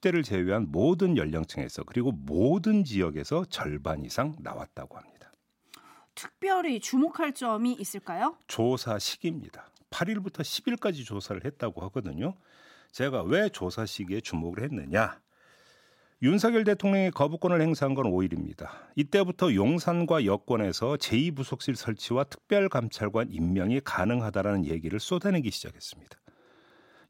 70대를 제외한 모든 연령층에서 그리고 모든 지역에서 절반 이상 나왔다고 합니다. 특별히 주목할 점이 있을까요? 조사 시기입니다. 8일부터 10일까지 조사를 했다고 하거든요. 제가 왜 조사 시기에 주목을 했느냐? 윤석열 대통령이 거부권을 행사한 건 5일입니다. 이때부터 용산과 여권에서 제2부속실 설치와 특별감찰관 임명이 가능하다라는 얘기를 쏟아내기 시작했습니다.